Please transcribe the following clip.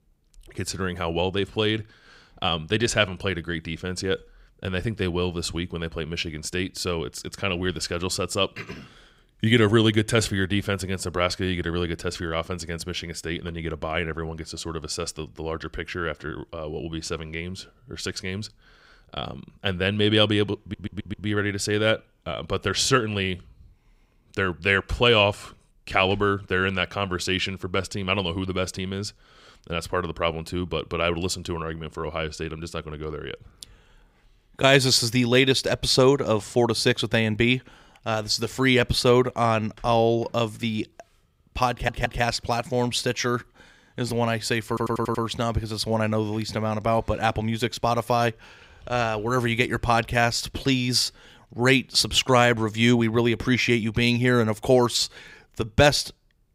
considering how well they've played. Um, they just haven't played a great defense yet. And I think they will this week when they play Michigan State. So it's it's kind of weird the schedule sets up. You get a really good test for your defense against Nebraska, you get a really good test for your offense against Michigan State, and then you get a bye, and everyone gets to sort of assess the, the larger picture after uh, what will be seven games or six games. Um, and then maybe I'll be able be ready to say that. Uh, but they're certainly they're, – they're playoff caliber. They're in that conversation for best team. I don't know who the best team is, and that's part of the problem too. But, but I would listen to an argument for Ohio State. I'm just not going to go there yet. Guys, this is the latest episode of 4 to 6 with A&B. Uh, this is the free episode on all of the podcast platforms. Stitcher is the one I say first now because it's the one I know the least amount about. But Apple Music, Spotify. Uh, wherever you get your podcast, please rate, subscribe, review. We really appreciate you being here. And of course, the best,